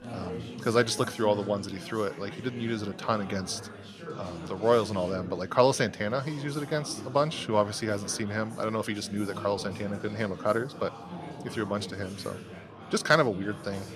Cause I just looked through all the ones that he threw it. Like he didn't use it a ton against um, the Royals and all them, but like Carlos Santana, he's used it against a bunch, who obviously hasn't seen him. I don't know if he just knew that Carlos Santana couldn't handle cutters, but he threw a bunch to him. So just kind of a weird thing